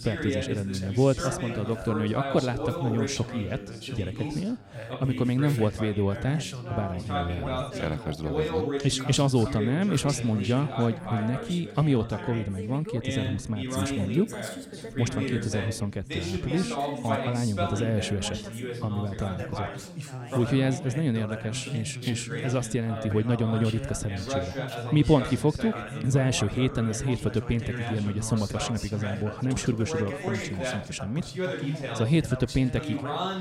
fertőzés eredménye volt. Azt mondta a doktornő, hogy akkor láttak nagyon sok ilyet gyerekeknél, amikor még nem volt védőoltás a bárányhimlő ellen. Érdekes dolog ez, nem? És, és, azóta nem, és azt mondja, hogy, hogy neki, amióta a COVID megvan, 2020 március mondjuk, most van 2022. április, a, a lányunk volt az első eset, amivel találkozott. Úgyhogy ez, ez nagyon érdekes, és, és, ez azt jelenti, hogy nagyon-nagyon ritka szerencsére. Mi pont kifogtuk, az első héten, ez hétfőtől péntekig ér, hogy a szombat vasárnap igazából, ha nem sürgős a dolog, akkor nem csinál senki semmit. Ez szóval a hétfőtől péntekig